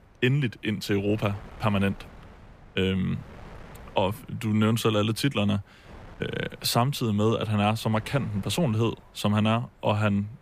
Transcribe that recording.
Endeligt ind til Europa permanent. Øhm, og du nævnte selv alle titlerne. Øh, samtidig med at han er så markant en personlighed, som han er, og han